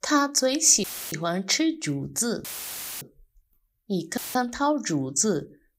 它最喜欢吃竹子，一看到竹子